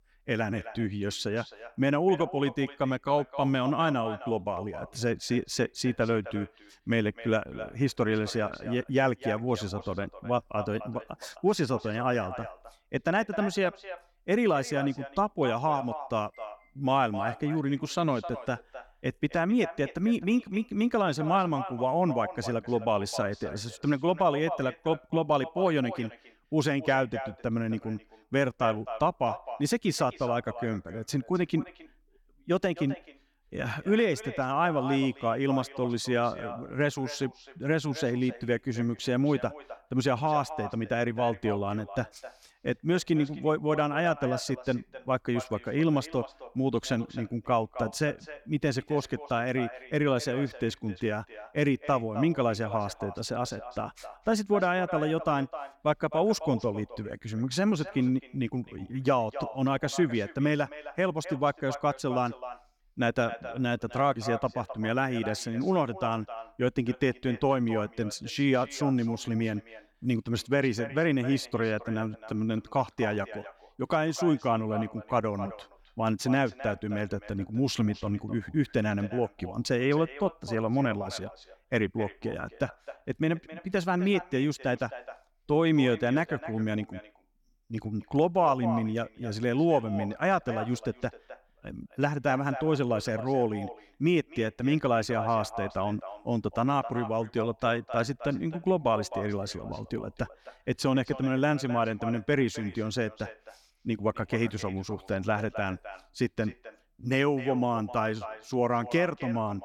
eläneet tyhjössä, ja meidän ulkopolitiikkamme, kauppamme on aina ollut globaalia, että se, si, se, siitä löytyy meille kyllä historiallisia jälkiä va, a, vuosisatojen ajalta. Että näitä erilaisia niin kuin tapoja hahmottaa maailmaa, ehkä juuri niin kuin sanoit, että, että pitää miettiä, että mi, mink, minkälainen se maailmankuva on vaikka siellä globaalissa etelässä. Tämmöinen globaali etelä, globaali pohjoinenkin usein käytetty tämmöinen niin vertailutapa niin sekin saattaa olla aika kömpelö. että siinä kuitenkin jotenkin yleistetään aivan liikaa ilmastollisia resursse- resursseihin liittyviä kysymyksiä ja muita tämmöisiä haasteita, mitä eri valtiolla on, että et myöskin niin voidaan ajatella sitten vaikka just vaikka ilmastonmuutoksen niin kautta, että se miten se koskettaa eri, erilaisia yhteiskuntia eri tavoin, minkälaisia haasteita se asettaa. Tai sitten voidaan ajatella jotain, vaikkapa uskontoon liittyviä kysymyksiä. Semmoisetkin ni- niinku jaot on aika syviä, että meillä helposti vaikka jos katsellaan näitä, näitä traagisia tapahtumia Lähi-idässä, niin unohdetaan joidenkin tiettyjen toimijoiden, shia- ja sunnimuslimien niinku verise- verinen historia, että nämä tämmöinen kahtiajako, joka ei suinkaan ole niinku kadonnut, vaan se näyttäytyy meiltä, että niinku muslimit on niinku y- yhtenäinen blokki, vaan se ei ole totta, siellä on monenlaisia eri blokkeja, että, että meidän pitäisi vähän miettiä just näitä toimijoita ja näkökulmia niin kuin, niin kuin globaalimmin ja, ja luovemmin, ajatella just, että lähdetään vähän toisenlaiseen rooliin, miettiä, että minkälaisia haasteita on, on tota naapurivaltiolla tai, tai sitten niin globaalisti erilaisilla valtioilla. Että, että se on ehkä tämmöinen länsimaiden perisynti, on se, että niin vaikka kehitysavun suhteen lähdetään sitten neuvomaan tai suoraan kertomaan